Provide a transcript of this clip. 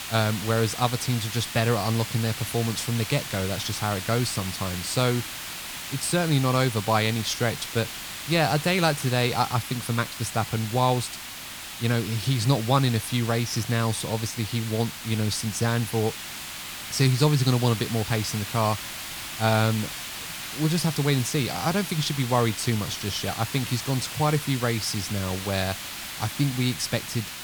whereas other teams are just better at unlocking their performance from the get go. That's just how it goes sometimes. So it's certainly not over by any stretch, but. Yeah, a day like today, I think, for Max Verstappen, whilst, you know, he's not won in a few races now, so obviously he won, you know, since Zandvoort. So he's obviously going to want a bit more pace in the car. Um, we'll just have to wait and see. I don't think he should be worried too much just yet. I think he's gone to quite a few races now where I think we expected